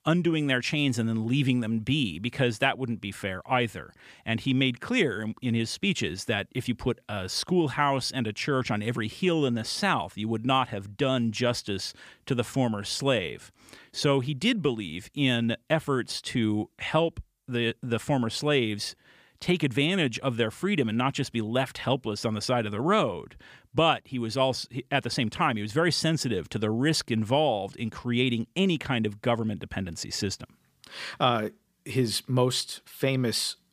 undoing their chains and then leaving them be because that wouldn't be fair either and he made clear in his speeches that if you put a schoolhouse and a church on every hill in the south you would not have done justice to the former slave so he did believe in efforts to help the the former slaves Take advantage of their freedom and not just be left helpless on the side of the road. But he was also at the same time he was very sensitive to the risk involved in creating any kind of government dependency system. Uh, his most famous